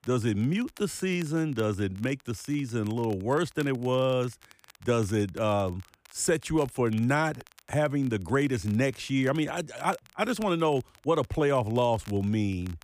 does it mute the season? Does it make the season a little worse than it was? Does it um, set you up for not having the greatest next year? I mean, I, I, I just want to know what a playoff loss will mean